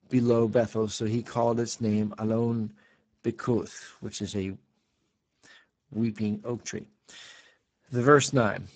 below Bethel, so he called its name Alon Bekuth, which is a weeping oak tree the verse 9